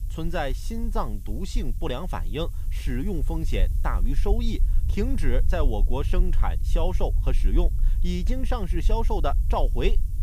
存在心脏毒性不良反应，使用风险大于收益，停止在我国生产、销售和使用。已经上市销售的召回